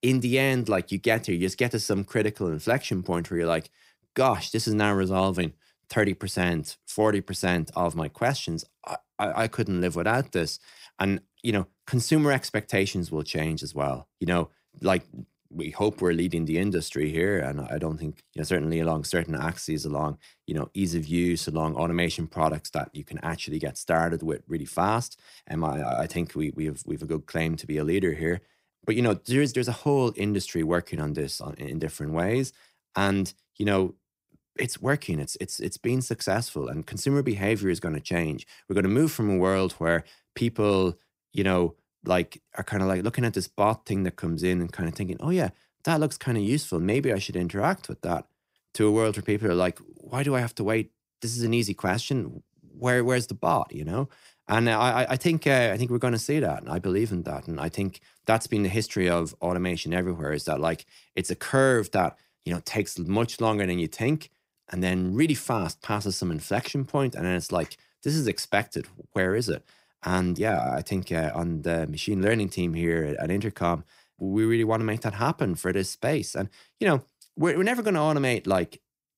in the end, like you get to, you just get to some critical inflection point where you're like. Gosh, this is now resolving thirty percent, forty percent of my questions. I I couldn't live without this. And you know, consumer expectations will change as well. You know, like we hope we're leading the industry here, and I don't think you know certainly along certain axes along you know ease of use, along automation products that you can actually get started with really fast. And I I think we, we have we have a good claim to be a leader here. But you know, there's there's a whole industry working on this on, in different ways, and you know it's working, it's, it's, it's been successful and consumer behavior is going to change. We're going to move from a world where people, you know, like are kind of like looking at this bot thing that comes in and kind of thinking, oh yeah, that looks kind of useful. Maybe I should interact with that to a world where people are like, why do I have to wait? This is an easy question. Where, where's the bot, you know? And I, I think, uh, I think we're going to see that. And I believe in that. And I think that's been the history of automation everywhere is that like, it's a curve that, you know, takes much longer than you think and then really fast passes some inflection point and then it's like this is expected where is it and yeah i think uh, on the machine learning team here at, at intercom we really want to make that happen for this space and you know we're, we're never going to automate like